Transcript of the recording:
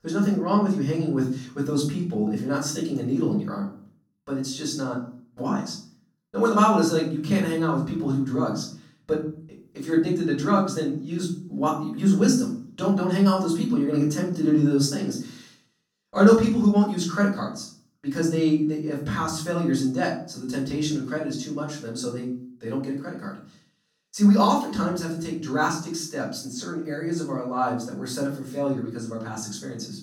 There's nothing wrong with you hanging with, with those people if you're not sticking a needle in your arm. But it's just not wise. Nowhere in the Bible does say, like, you can't hang out with people who do drugs. But if you're addicted to drugs, then use, use wisdom. Don't, don't hang out with those people. You're going to get tempted to do those things. Or I know people who won't use credit cards because they, they have past failures in debt. So the temptation of credit is too much for them, so they, they don't get a credit card. See, we oftentimes have to take drastic steps in certain areas of our lives that were set up for failure because of our past experiences.